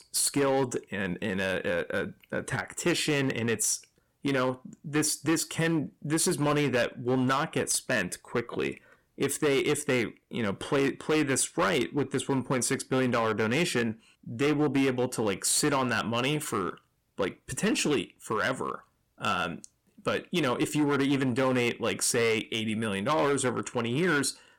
skilled and, and a, a, a tactician. And it's you know this this can this is money that will not get spent quickly. If they if they you know play play this right with this 1.6 billion dollar donation, they will be able to like sit on that money for like potentially forever. Um, but you know if you were to even donate like say 80 million dollars over 20 years,